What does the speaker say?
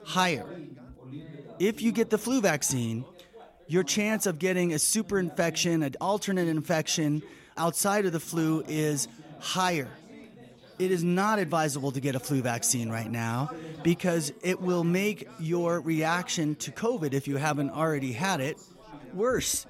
higher if you get the flu vaccine your chance of getting a superinfection an alternate infection outside of the flu is higher it is not advisable to get a flu vaccine right now because it will make your reaction to COVID if you haven't already had it worse.